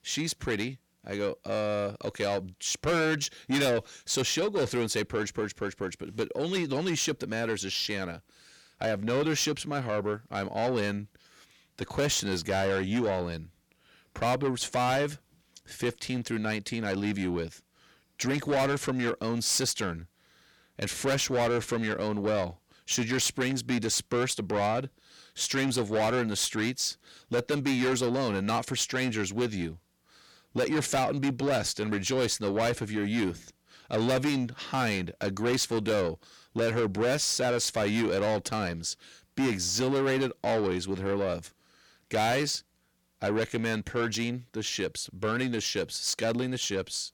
She's pretty. I go, uh, okay, I'll purge. you know, So she'll go through and say purge, purge, purge, purge, but, but only the only ship that matters is Shanna. I have no other ships in my harbor. I'm all in. The question is, guy, are you all in? Proverbs 5, 15 through 19 I leave you with. Drink water from your own cistern and fresh water from your own well should your springs be dispersed abroad streams of water in the streets let them be yours alone and not for strangers with you let your fountain be blessed and rejoice in the wife of your youth a loving hind a graceful doe. let her breasts satisfy you at all times be exhilarated always with her love guys i recommend purging the ships burning the ships scuttling the ships